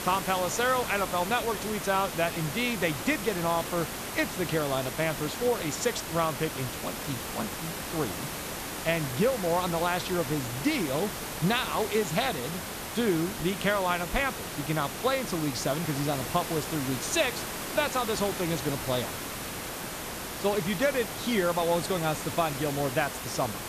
tom palisero nfl network tweets out that indeed they did get an offer it's the carolina panthers for a sixth round pick in 2023 and gilmore on the last year of his deal now is headed to the Carolina Panthers. He cannot play until Week 7 because he's on the pup list through Week 6, but that's how this whole thing is going to play out. So if you didn't hear about what was going on with Stephon Gilmore, that's the summary.